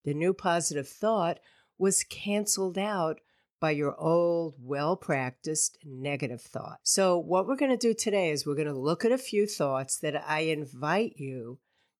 the new positive thought was canceled out by your old, well-practiced negative thought. So, what we're gonna do today is we're gonna look at a few thoughts that I invite you